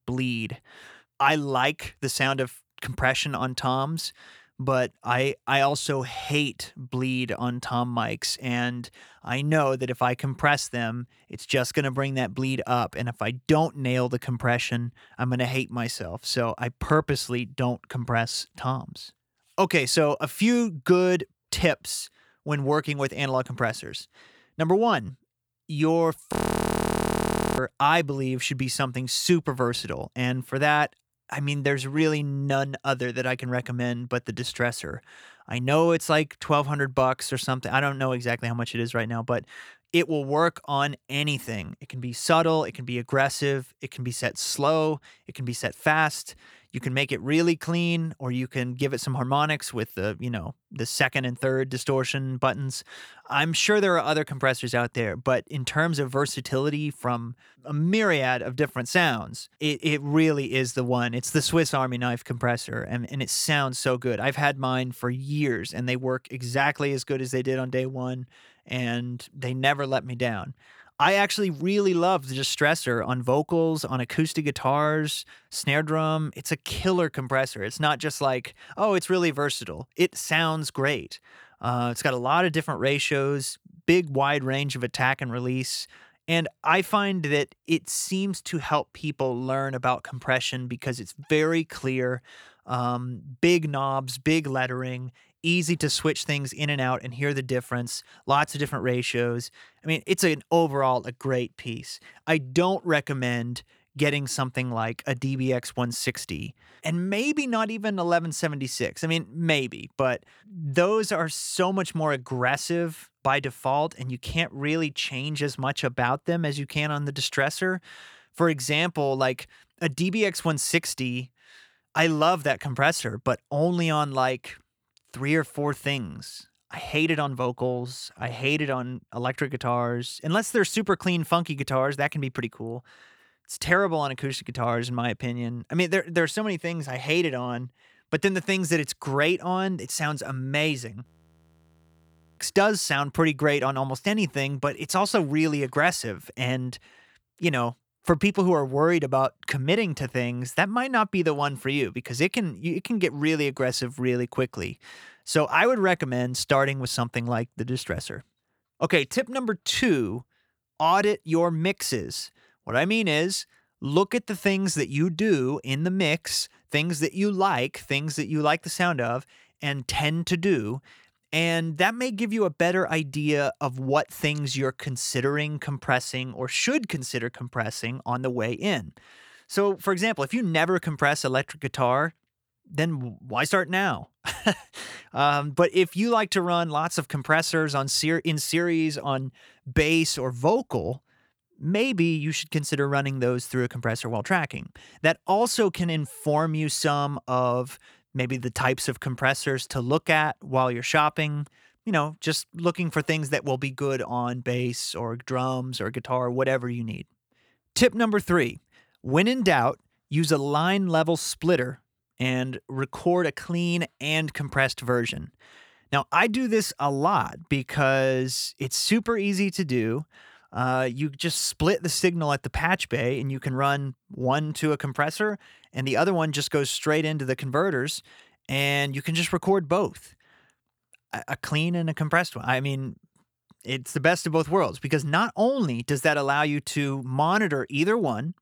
bleed. I like the sound of compression on toms. But I, I also hate bleed on Tom mics. And I know that if I compress them, it's just gonna bring that bleed up. And if I don't nail the compression, I'm gonna hate myself. So I purposely don't compress Toms. Okay, so a few good tips when working with analog compressors. Number one, your first compressor, I believe, should be something super versatile. And for that, i mean there's really none other that i can recommend but the distressor i know it's like 1200 bucks or something i don't know exactly how much it is right now but it will work on anything it can be subtle it can be aggressive it can be set slow it can be set fast you can make it really clean or you can give it some harmonics with the you know the second and third distortion buttons i'm sure there are other compressors out there but in terms of versatility from a myriad of different sounds it, it really is the one it's the swiss army knife compressor and, and it sounds so good i've had mine for years years and they work exactly as good as they did on day one and they never let me down i actually really love the distressor on vocals on acoustic guitars snare drum it's a killer compressor it's not just like oh it's really versatile it sounds great uh, it's got a lot of different ratios big wide range of attack and release and i find that it seems to help people learn about compression because it's very clear um big knobs big lettering easy to switch things in and out and hear the difference lots of different ratios i mean it's an overall a great piece i don't recommend getting something like a dbx 160 and maybe not even 1176 i mean maybe but those are so much more aggressive by default and you can't really change as much about them as you can on the distressor for example like a dbx 160 I love that compressor, but only on like three or four things. I hate it on vocals. I hate it on electric guitars. Unless they're super clean, funky guitars, that can be pretty cool. It's terrible on acoustic guitars, in my opinion. I mean, there, there are so many things I hate it on, but then the things that it's great on, it sounds amazing. 1176 does sound pretty great on almost anything, but it's also really aggressive and, you know, for people who are worried about committing to things that might not be the one for you because it can it can get really aggressive really quickly so i would recommend starting with something like the distressor okay tip number 2 audit your mixes what i mean is look at the things that you do in the mix things that you like things that you like the sound of and tend to do and that may give you a better idea of what things you're considering compressing or should consider compressing on the way in. So, for example, if you never compress electric guitar, then why start now? um, but if you like to run lots of compressors on ser- in series on bass or vocal, maybe you should consider running those through a compressor while tracking. That also can inform you some of. Maybe the types of compressors to look at while you're shopping, you know, just looking for things that will be good on bass or drums or guitar, whatever you need. Tip number three when in doubt, use a line level splitter and record a clean and compressed version. Now, I do this a lot because it's super easy to do. Uh, you just split the signal at the patch bay and you can run one to a compressor and the other one just goes straight into the converters and you can just record both a-, a clean and a compressed one i mean it's the best of both worlds because not only does that allow you to monitor either one